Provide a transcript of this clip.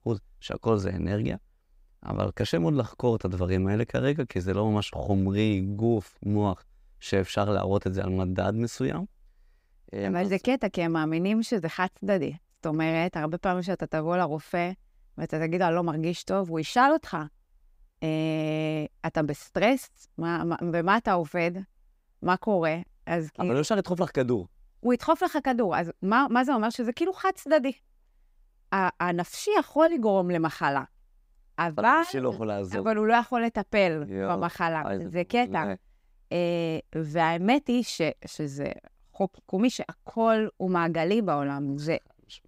זה אנרגיה, אבל קשה מאוד לחקור את הדברים האלה כרגע, כי זה לא ממש חומרי, גוף, מוח, שאפשר להראות את זה על מדד מסוים. Yeah, אבל זה, זה קטע, כי הם מאמינים שזה חד-צדדי. זאת אומרת, הרבה פעמים כשאתה תבוא לרופא ואתה תגיד לו, אני לא מרגיש טוב, הוא ישאל אותך, אה, אתה בסטרס? מה, מה, ומה אתה עובד? מה קורה? אז אבל כי... אבל לא אפשר לדחוף לך כדור. הוא ידחוף לך כדור. אז מה, מה זה אומר? שזה כאילו חד-צדדי. ה- ה- הנפשי יכול לגרום למחלה, אבל... אבל, לא יכול לעזור. אבל הוא לא יכול לטפל Yo, במחלה. זה, זה ב... קטע. ל... Uh, והאמת היא ש- שזה... חוק חקומי שהכול הוא מעגלי בעולם.